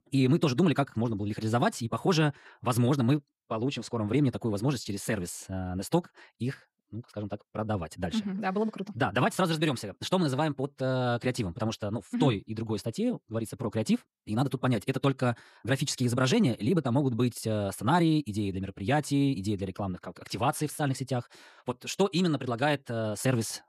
И мы тоже думали, как можно было их реализовать. И, похоже, возможно, мы получим в скором времени такую возможность через сервис э, Nestock их ну, скажем так, продавать дальше. Угу, да, было бы круто. Да, давайте сразу разберемся, что мы называем под э, креативом, потому что, ну, в угу. той и другой статье говорится про креатив, и надо тут понять, это только графические изображения, либо там могут быть сценарии, идеи для мероприятий, идеи для рекламных активаций в социальных сетях. Вот что именно предлагает сервис.